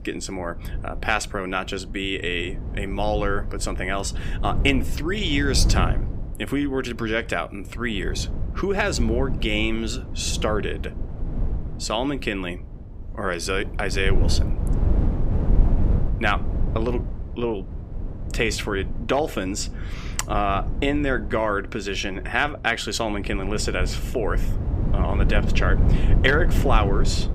getting some more uh, pass pro, not just be a, a mauler, but something else. Uh, in three years' time, if we were to project out in three years, who has more games started, Solomon Kinley, or Isaiah Wilson? Now, a little little taste for you. Dolphins, uh, in their guard position, have actually Solomon Kinley listed as fourth uh, on the depth chart. Eric Flowers